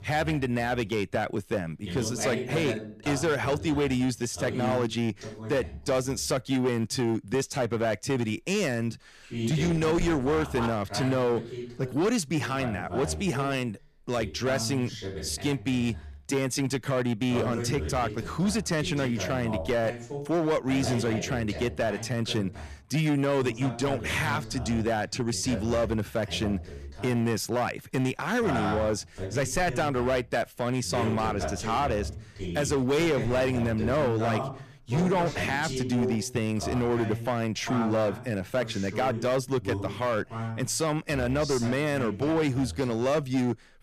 having to navigate that with them because it's like hey is there a healthy way to use this technology that doesn't suck you into this type of activity and do you know you're worth enough to know like what is behind that? What's behind like dressing skimpy, dancing to Cardi B on TikTok? Like whose attention are you trying to get? For what reasons are you trying to get that attention? Do you know that you don't have to do that to receive love and affection in this life? And the irony was as I sat down to write that funny song, Modest is Hottest, as a way of letting them know, like you don't have to do these things in order to find true love and affection. That God does look at the heart, and some and another man or boy who's going to love you